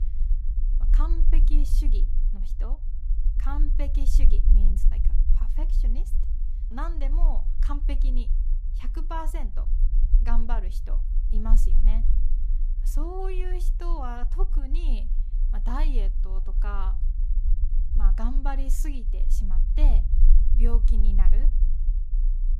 完璧主義の人完璧主義 means like a perfectionist 何でも完璧に100%頑張る人いますよねそういう人は特にダイエットとか、まあ、頑張りすぎてしまって病気になる